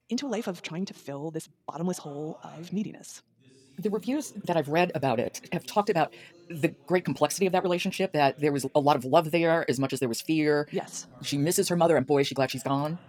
into a life of trying to fill this. Bottomless hole of neediness. The reviews that I've read about it have talked about the great complexity of that relationship, that there was a lot of love there as much as there was fear. Yes. She misses her mother, and boy, is she glad she's gone.